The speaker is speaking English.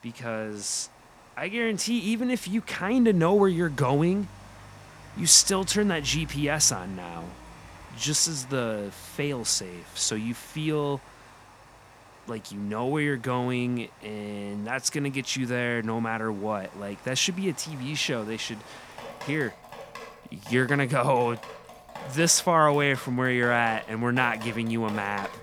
Because I guarantee, even if you kind of know where you're going, you still turn that GPS on now, just as the fail safe. So you feel like you know where you're going, and that's going to get you there no matter what. Like, that should be a TV show. They should, here, you're going to go this far away from where you're at, and we're not giving you a map.